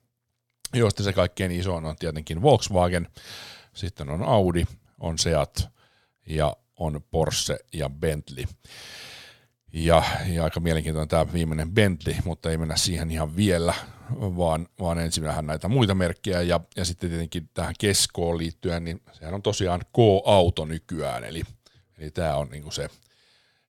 Josta se kaikkein iso on tietenkin Volkswagen, sitten on Audi, on Seat ja on Porsche ja Bentley. Ja, ja aika mielenkiintoinen tämä viimeinen Bentley, mutta ei mennä siihen ihan vielä, vaan, vaan ensin näitä muita merkkejä. Ja, ja sitten tietenkin tähän Keskoon liittyen, niin sehän on tosiaan K-auto nykyään. Eli, eli tämä on niin se